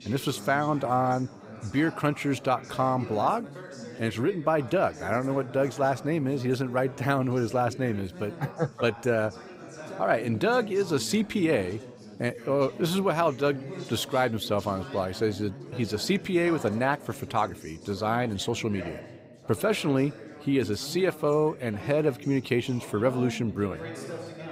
and this was found on beercrunchers.com blog and it's written by doug i don't know what doug's last name is he doesn't write down what his last name is but but uh all right, and Doug is a CPA, and oh, this is what, how Doug described himself on his blog. He says he's a CPA with a knack for photography, design, and social media. Professionally, he is a CFO and head of communications for Revolution Brewing,